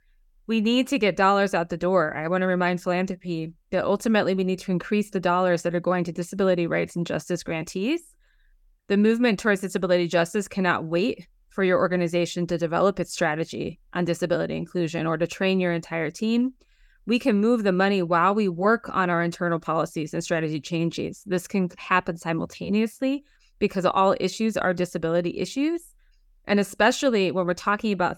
We need to get dollars out the door. I want to remind philanthropy that ultimately we need to increase the dollars that are going to disability rights and justice grantees. The movement towards disability justice cannot wait for your organization to develop its strategy on disability inclusion or to train your entire team. We can move the money while we work on our internal policies and strategy changes. This can happen simultaneously. Because all issues are disability issues. And especially when we're talking about